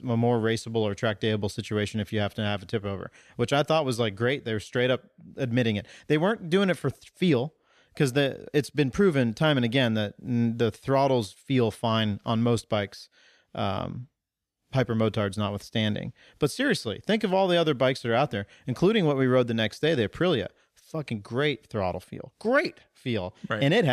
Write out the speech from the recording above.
a more raceable or track situation if you have to have a tip over, which I thought was like great. They're straight up admitting it. They weren't doing it for feel because it's been proven time and again that the throttles feel fine on most bikes Piper um, Motard's notwithstanding but seriously think of all the other bikes that are out there including what we rode the next day the Aprilia fucking great throttle feel great feel right. and it